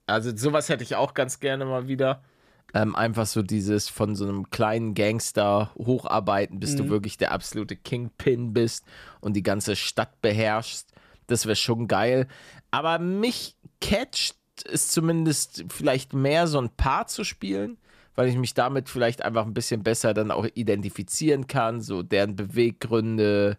Also, sowas hätte ich auch ganz gerne mal wieder. Ähm, einfach so, dieses von so einem kleinen Gangster-Hocharbeiten, bis mhm. du wirklich der absolute Kingpin bist und die ganze Stadt beherrschst. Das wäre schon geil. Aber mich catcht es zumindest vielleicht mehr, so ein Paar zu spielen, weil ich mich damit vielleicht einfach ein bisschen besser dann auch identifizieren kann, so deren Beweggründe.